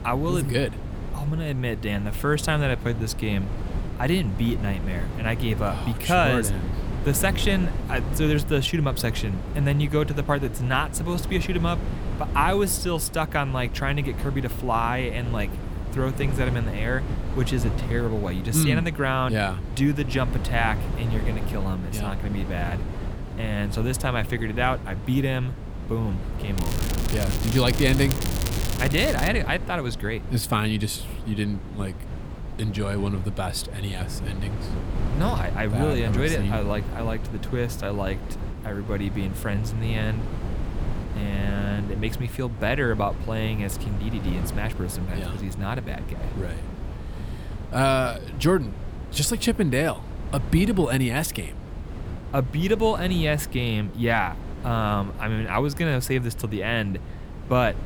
it ad- good. I'm going to admit, Dan, the first time that I played this game, I didn't beat Nightmare and I gave up oh, because Jordan. the section so there's the shoot 'em up section and then you go to the part that's not supposed to be a shoot 'em up but I was still stuck on like trying to get Kirby to fly and like throw things at him in the air which is a terrible way. You just stand mm. on the ground, yeah. do the jump attack and you're going to kill him. It's yeah. not going to be bad. And so this time I figured it out. I beat him. Boom. Game over. Yeah. Did you like the ending? I did. I had a, I thought it was great. It's fine. You just you didn't like Enjoy one of the best NES endings. No, I, I really enjoyed it. I like I liked the twist. I liked everybody being friends in the end, and it makes me feel better about playing as King Dedede in Smash Bros. Sometimes because yeah. he's not a bad guy, right? Uh, Jordan, just like Chip and Dale, a beatable NES game. A beatable NES game. Yeah. Um, I mean, I was gonna save this till the end, but